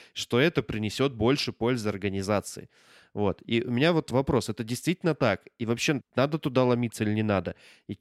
что это принесет больше пользы организации. Вот. И у меня вот вопрос, это действительно так? И вообще надо туда ломиться или не надо? И